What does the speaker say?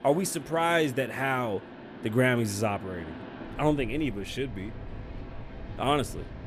are we surprised at how the grammys is operating i don't think any of us should be honestly